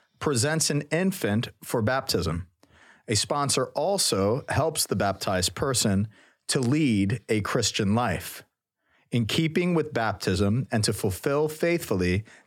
presents an infant for baptism. A sponsor also helps the baptized person to lead a Christian life. In keeping with baptism and to fulfill faithfully